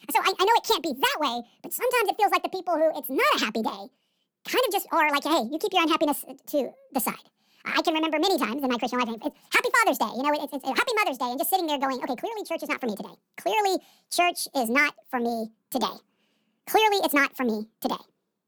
So I, I know it can't be that way, but sometimes it feels like the people who it's not a happy day kind of just or like, hey, you keep your unhappiness to the side. I can remember many times in my Christian life. It's Happy Father's Day. You know, it's it's it, Happy Mother's Day, and just sitting there going, okay, clearly church is not for me today. Clearly, church is not for me today. Clearly, it's not for me today.